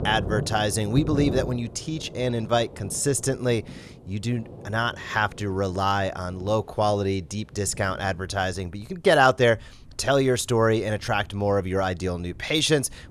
advertising. We believe that when you teach and invite consistently, you do not have to rely on low quality, deep discount advertising, but you can get out there tell your story and attract more of your ideal new patients